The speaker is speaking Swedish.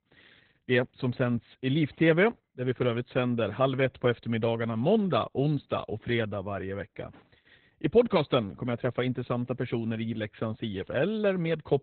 Det som sänds i liv tv där vi för övrigt sänder halv ett på eftermiddagarna måndag, onsdag och fredag varje vecka. I podcasten kommer jag träffa intressanta personer i Lexans IF eller med